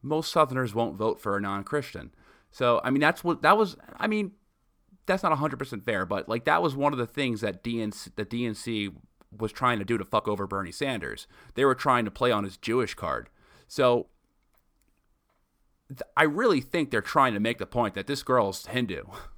most Southerners won't vote for a non-Christian. So I mean that's what that was. I mean that's not hundred percent fair, but like that was one of the things that DNC the DNC was trying to do to fuck over Bernie Sanders. They were trying to play on his Jewish card. So th- I really think they're trying to make the point that this girl's Hindu.